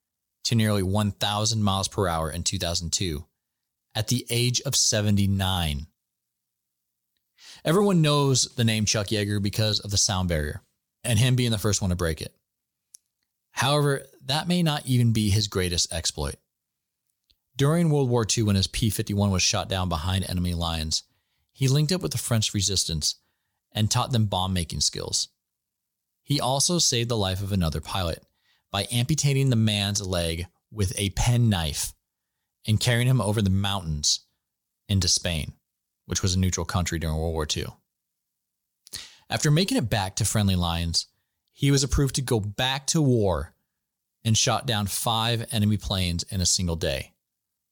to nearly 1000 miles per hour in 2002 at the age of 79 Everyone knows the name Chuck Yeager because of the sound barrier and him being the first one to break it. However, that may not even be his greatest exploit. During World War II, when his P 51 was shot down behind enemy lines, he linked up with the French resistance and taught them bomb making skills. He also saved the life of another pilot by amputating the man's leg with a pen knife and carrying him over the mountains into Spain. Which was a neutral country during World War II. After making it back to friendly lines, he was approved to go back to war, and shot down five enemy planes in a single day,